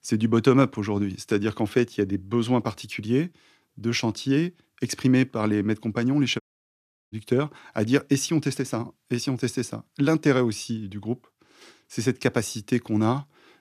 c'est du bottom up aujourd'hui, c'est-à-dire qu'en fait, il y a des besoins particuliers de chantier exprimé par les maîtres compagnons, les chefs conducteurs, à dire « Et si on testait ça Et si on testait ça ?» L'intérêt aussi du groupe, c'est cette capacité qu'on a